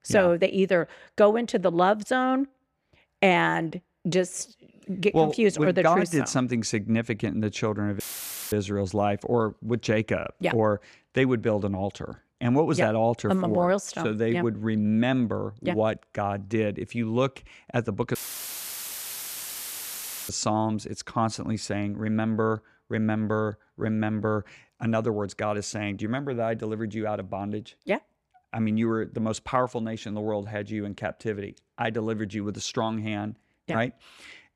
So yeah. they either go into the love zone and just get well, confused, or the God truth did zone. something significant in the children of Israel's life, or with Jacob, yeah. or they would build an altar. And what was yep. that altar a for? memorial stone. So they yep. would remember yep. what God did. If you look at the book of Psalms, it's constantly saying, remember, remember, remember. In other words, God is saying, do you remember that I delivered you out of bondage? Yeah. I mean, you were the most powerful nation in the world, had you in captivity. I delivered you with a strong hand, yeah. right?